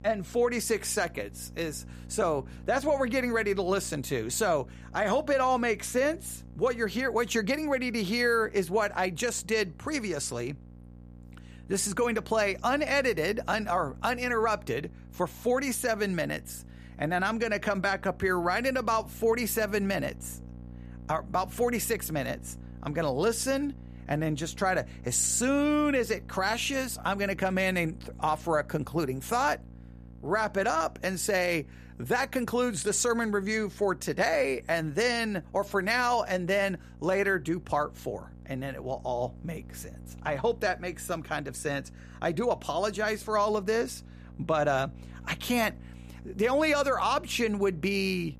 and forty six seconds is. So that's what we're getting ready to listen to. So I hope it all makes sense. What you're here, what you're getting ready to hear is what I just did previously this is going to play unedited un- or uninterrupted for 47 minutes and then i'm going to come back up here right in about 47 minutes or about 46 minutes i'm going to listen and then just try to as soon as it crashes i'm going to come in and th- offer a concluding thought Wrap it up and say that concludes the sermon review for today and then, or for now, and then later do part four and then it will all make sense. I hope that makes some kind of sense. I do apologize for all of this, but uh, I can't. The only other option would be